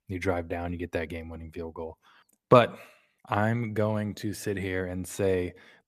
you drive down you get that game-winning field goal but i'm going to sit here and say